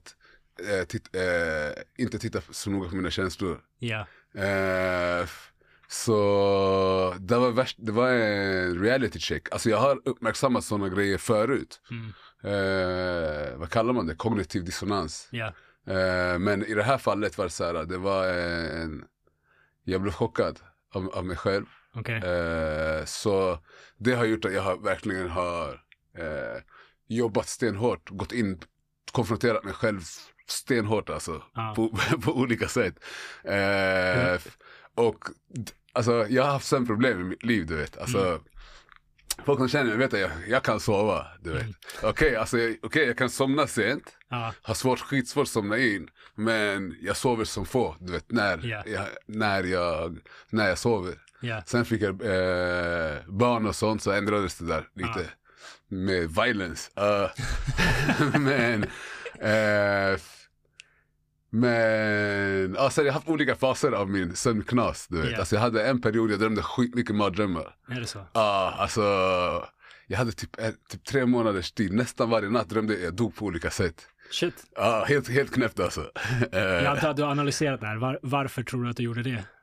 äh, tit- äh, inte titta så noga på mina känslor. Ja. Äh, f- så so, det, v- det var en reality check. Alltså jag har uppmärksammat sådana grejer förut. Mm. Äh, vad kallar man det? Kognitiv dissonans. Ja. Äh, men i det här fallet var det så här, det var en... jag blev chockad av, av mig själv. Okay. Så det har gjort att jag verkligen har jobbat stenhårt, gått in, konfronterat mig själv stenhårt alltså. Ah. På, på olika sätt. Mm. Och alltså jag har haft problem i mitt liv du vet. Alltså, mm. Folk som känner mig vet att jag, jag kan sova. Mm. Okej, okay, alltså, okay, jag kan somna sent, ah. har svårt, skitsvårt att somna in. Men jag sover som få, du vet när, yeah. jag, när, jag, när jag sover. Yeah. Sen fick jag eh, barn och sånt, så ändrades det där lite. Ah. Med violence. Uh, men, eh, f- Men alltså, jag har haft olika faser av min sömnknas. Du yeah. vet? Alltså, jag hade en period jag drömde Ja, mardrömmar. Uh, alltså, jag hade typ, typ tre månaders tid Nästan varje natt drömde jag dog på olika sätt. Shit. Uh, helt, helt knäppt alltså. ja, du hade analyserat där. Var, varför tror du att du gjorde det?